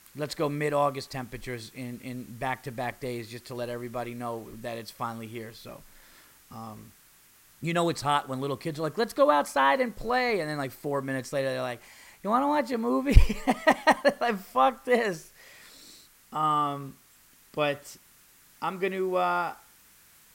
Let's go mid August temperatures in back to back days just to let everybody know that it's finally here. So um, you know it's hot when little kids are like, let's go outside and play and then like four minutes later they're like, You wanna watch a movie? like, fuck this. Um, but I'm gonna uh,